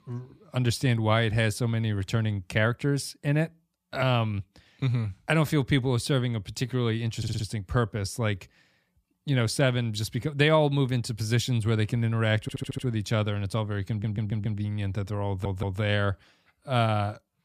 r- understand why it has so many returning characters in it. Um, mm-hmm. I don't feel people are serving a particularly interesting purpose. Like, you know, seven just because they all move into positions where they can interact with each other and it's all very convenient that they're all there. Uh,